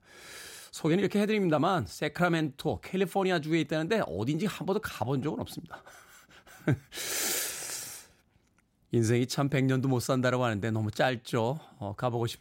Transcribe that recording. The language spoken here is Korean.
소개는 이렇게 해드립니다만, 세크라멘토 캘리포니아 주에 있다는데, 어딘지 한 번도 가본 적은 없습니다. 인생이 참 100년도 못 산다고 라 하는데 너무 짧죠. 가보고